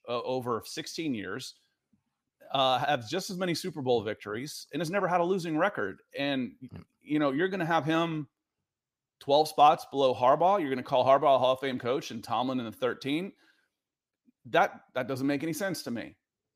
uh, over 16 years. Uh, has just as many Super Bowl victories and has never had a losing record. And you know you're going to have him 12 spots below Harbaugh. You're going to call Harbaugh a Hall of Fame coach and Tomlin in the 13. That that doesn't make any sense to me.